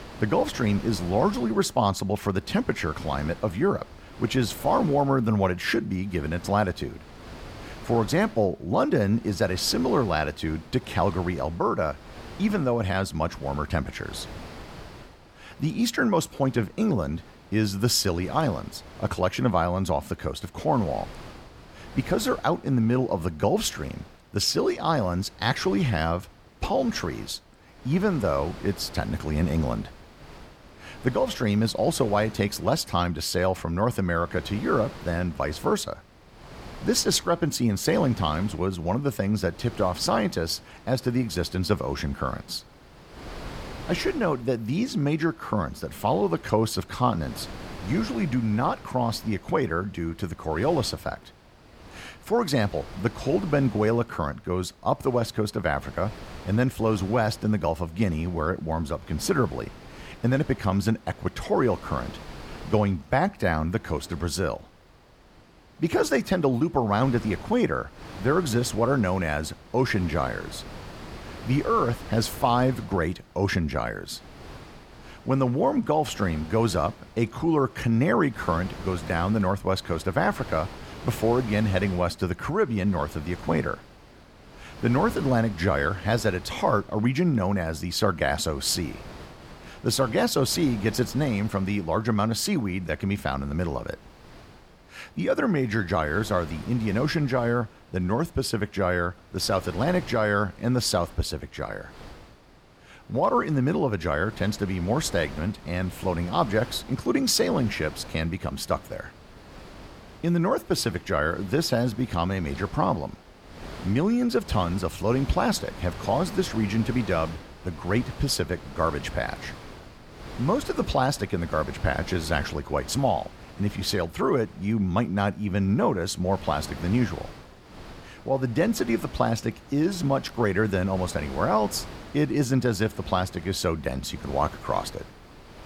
The Gulf Stream is largely responsible for the temperature climate of Europe, which is far warmer than what it should be given its latitude. For example, London is at a similar latitude to Calgary, Alberta, even though it has much warmer temperatures. The easternmost point of England is the Scilly Islands, a collection of islands off the coast of Cornwall. Because they're out in the middle of the Gulf Stream, the Scilly Islands actually have palm trees, even though it's technically in England. The Gulf Stream is also why it takes less time to sail from North America to Europe than vice versa. This discrepancy in sailing times was one of the things that tipped off scientists as to the existence of ocean currents. I should note that these major currents that follow the coasts of continents usually do not cross the equator due to the Coriolis effect. For example, the cold Benguela current goes up the west coast of Africa and then flows west in the Gulf of Guinea where it warms up considerably and then it becomes an equatorial current going back down the coast of Brazil. Because they tend to loop around at the equator, there exists what are known as ocean gyres. The earth has 5 great ocean gyres. When the warm Gulf Stream goes up, a cooler Canary Current goes down the northwest coast of Africa before again heading west to the Caribbean north of the equator. The North Atlantic Gyre has at its heart a region known as the Sargasso Sea. The Sargasso Sea gets its name from the large amount of seaweed that can be found in the middle of it. The other major gyres are the Indian Ocean Gyre, the North Pacific Gyre, the South Atlantic Gyre, and the South Pacific Gyre. Water in the middle of a gyre tends to be more stagnant, and floating objects, including sailing ships, can become stuck there. In the North Pacific gyre, this has become a major problem. Millions of tons of floating plastic have caused this region to be dubbed the Great Pacific Garbage Patch. Most of the plastic in the garbage patch is actually quite small, and if you sailed through it, you might not even notice more plastic than usual. While the density of the plastic is much greater than almost anywhere else, it isn't as if the plastic is so dense you could walk across it.